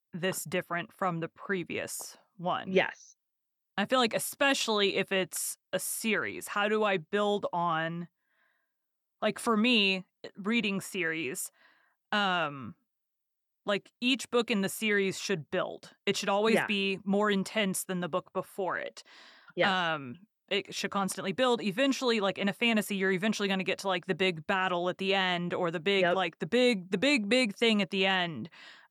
this different from the previous one yes i feel like especially if it's a series how do i build on like for me reading series um like each book in the series should build. It should always yeah. be more intense than the book before it. Yeah. Um, it should constantly build. Eventually, like in a fantasy, you're eventually going to get to like the big battle at the end, or the big, yep. like the big, the big, big thing at the end. Um,